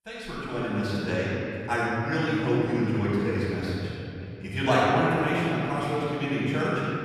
Thanks for joining us today. I really hope you enjoyed today's message. If you'd like more information on Crossroads Community Church,